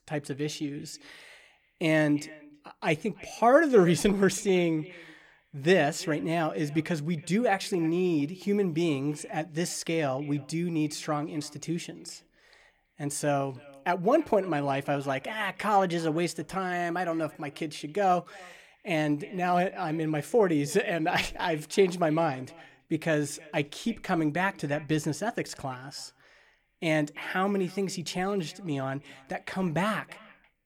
types of issues, and I think part of the reason we're seeing. This right now is because we do actually need human beings at this scale. We do need strong institutions. And so at one point in my life, I was like, ah, college is a waste of time. I don't know if my kids should go. And now I'm in my 40s and I, I've changed my mind because I keep coming back to that business ethics class and how many things he challenged me on that come back